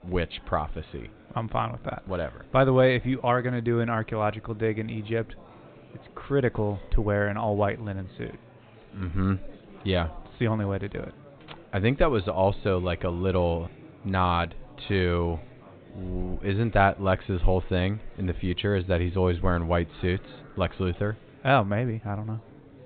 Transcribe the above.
witch prophecy i'm fine with that whatever by the way if you are going to do an archaeological dig in egypt it's critical to wear an all-white linen suit mm-hmm yeah it's the only way to do it I think that was also like a little nod to, isn't that Lex's whole thing in the future? Is that he's always wearing white suits, Lex Luthor? Oh, maybe. I don't know.